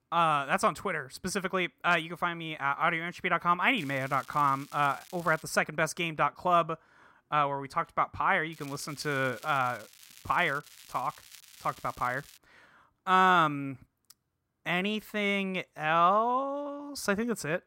that's on Twitter specifically. Uh, you can find me at audioentropy.com, I need mayor.com, uh over at the secondbestgame.club uh where we talked about pyre. You can listen to uh pyre talk, talked about pyre. Um anything else i think that's it